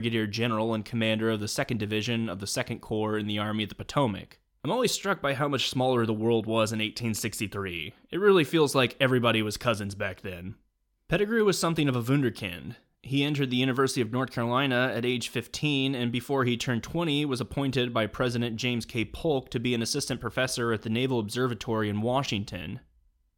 general and commander of the second division of the second corps in the army of the potomac i'm always struck by how much smaller the world was in eighteen sixty three it really feels like everybody was cousins back then. pettigrew was something of a wunderkind he entered the university of north carolina at age fifteen and before he turned twenty was appointed by president james k polk to be an assistant professor at the naval observatory in washington